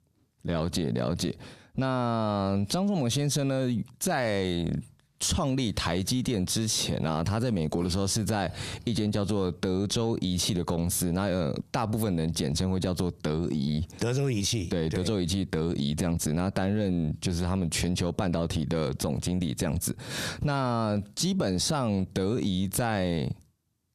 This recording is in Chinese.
了解，了解。那张仲谋先生呢，在创立台积电之前啊，他在美国的时候是在一间叫做德州仪器的公司，那呃，大部分人简称会叫做德仪，德州仪器，对,對，德州仪器，德仪这样子，那担任就是他们全球半导体的总经理这样子。那基本上德仪在